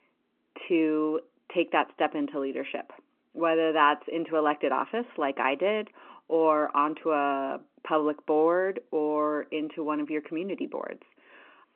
to take that step into leadership, whether that's into elected office like I did, or onto a public board, or into one of your community boards.